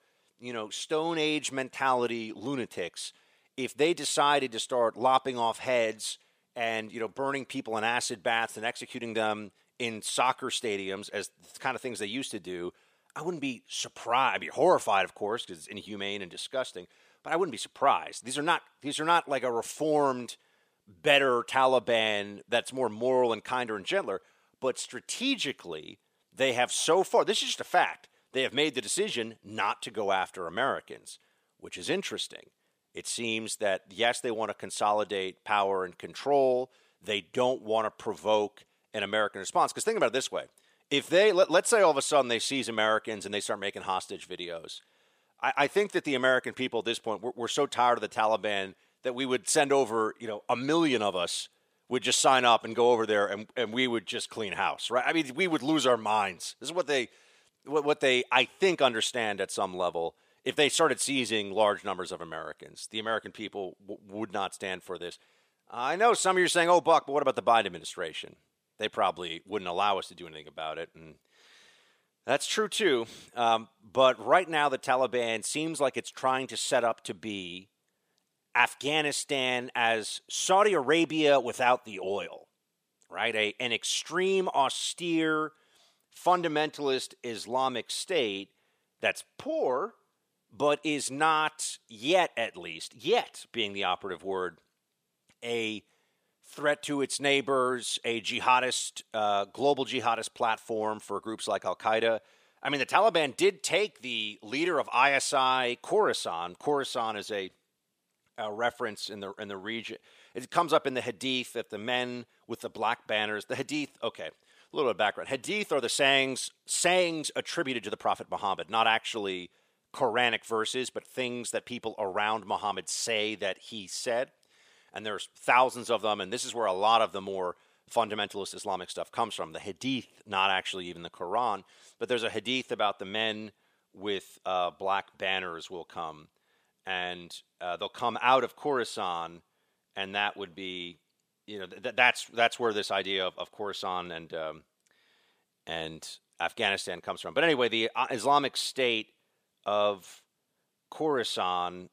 you know, stone age mentality lunatics, if they decided to start lopping off heads and, you know, burning people in acid baths and executing them in soccer stadiums as the kind of things they used to do, I wouldn't be surprised. I'd be horrified, of course, because it's inhumane and disgusting, but I wouldn't be surprised. These are not these are not like a reformed, better Taliban that's more moral and kinder and gentler, but strategically they have so far this is just a fact. They have made the decision not to go after Americans, which is interesting. It seems that, yes, they want to consolidate power and control. They don't want to provoke an American response. Because think about it this way if they, let, let's say all of a sudden they seize Americans and they start making hostage videos, I, I think that the American people at this point were, were so tired of the Taliban that we would send over, you know, a million of us would just sign up and go over there and and we would just clean house, right? I mean, we would lose our minds. This is what they. What they, I think, understand at some level, if they started seizing large numbers of Americans, the American people w- would not stand for this. Uh, I know some of you are saying, "Oh, Buck," but what about the Biden administration? They probably wouldn't allow us to do anything about it, and that's true too. Um, but right now, the Taliban seems like it's trying to set up to be Afghanistan as Saudi Arabia without the oil, right? A an extreme austere fundamentalist islamic state that's poor but is not yet at least yet being the operative word a threat to its neighbors a jihadist uh, global jihadist platform for groups like al-qaeda i mean the taliban did take the leader of isi khorasan khorasan is a, a reference in the in the region it comes up in the hadith that the men with the black banners the hadith okay a little bit of background: Hadith are the sayings, sayings attributed to the Prophet Muhammad, not actually Quranic verses, but things that people around Muhammad say that he said. And there's thousands of them, and this is where a lot of the more fundamentalist Islamic stuff comes from: the Hadith, not actually even the Quran. But there's a Hadith about the men with uh, black banners will come, and uh, they'll come out of Khorasan. and that would be. You know, th- that's that's where this idea of, of Khorasan and um, and Afghanistan comes from. But anyway, the Islamic State of Khorasan, uh,